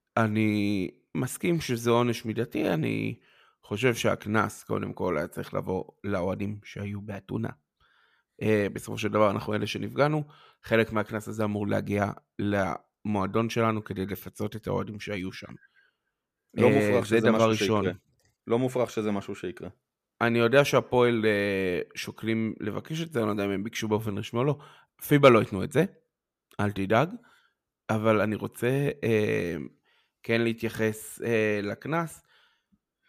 אני מסכים שזה עונש מידתי, אני חושב שהקנס קודם כל היה צריך לבוא לאוהדים שהיו באתונה. בסופו של דבר אנחנו אלה שנפגענו, חלק מהקנס הזה אמור להגיע למועדון שלנו כדי לפצות את האוהדים שהיו שם. לא מופרך שזה משהו שיקרה. זה דבר ראשון. לא מופרך שזה משהו שיקרה. אני יודע שהפועל שוקלים לבקש את זה, אני לא יודע אם הם ביקשו באופן רשמי או לא, פיבה לא יתנו את זה, אל תדאג, אבל אני רוצה אה, כן להתייחס אה, לקנס.